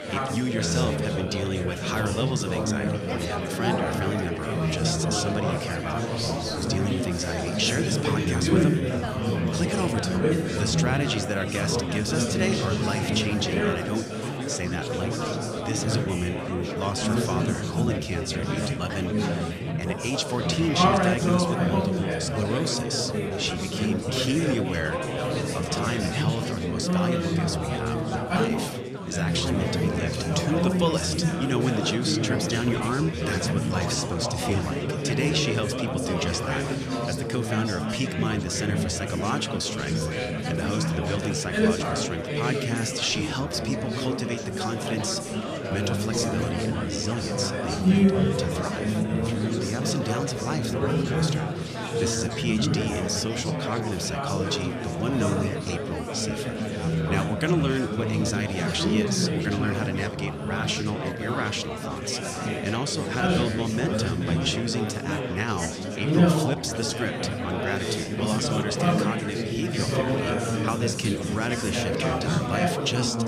if you yourself have been dealing with higher levels of anxiety or you have a friend or a family member or just somebody you care about who's dealing with anxiety share this podcast with them click it over to them the strategies that our guest gives us today are life-changing and i don't say that lightly this is a woman who lost her father to colon cancer at age 11 and at age 14 she was diagnosed with multiple sclerosis she became keenly aware of time and health are the most valuable gifts we have and that life is actually meant to be lived to the fullest. You know, when the juice drips down your arm, that's what life's supposed to feel like. Today, she helps people do just that. As the co founder of Peak Mind, the Center for Psychological Strength, and the host of the Building Psychological Strength podcast, she helps people cultivate the confidence, mental flexibility, and resilience they need to thrive. Through the ups and downs of life, the roller coaster. This is a PhD in social cognitive psychology, the one and only April Seifert. Now, we're gonna learn what anxiety actually is. We're gonna learn how to navigate rational and irrational thoughts, and also how to build momentum by choosing to act now. April flips the script on gratitude. We'll also understand cognitive behavioral therapy, how this can radically shift your entire life just